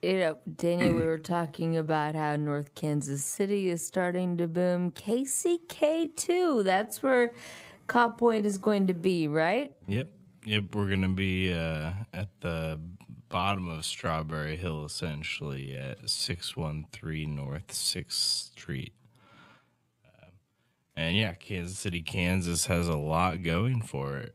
you know, Daniel, we were talking about how North Kansas City is starting to boom. KCK two, That's where Cop Point is going to be, right? Yep. Yep. We're going to be uh, at the bottom of Strawberry Hill, essentially at six one three North Sixth Street. Uh, and yeah, Kansas City, Kansas has a lot going for it